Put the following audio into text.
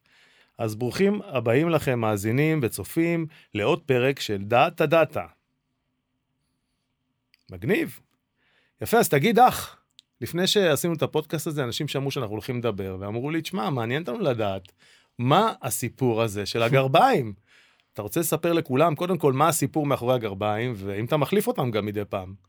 אז ברוכים הבאים לכם, מאזינים וצופים, לעוד פרק של דאטה דאטה. מגניב. יפה, אז תגיד אח, לפני שעשינו את הפודקאסט הזה, אנשים שמעו שאנחנו הולכים לדבר, ואמרו לי, שמע, מעניין אותנו לדעת. מה הסיפור הזה של הגרביים? אתה רוצה לספר לכולם, קודם כל, מה הסיפור מאחורי הגרביים, ואם אתה מחליף אותם גם מדי פעם?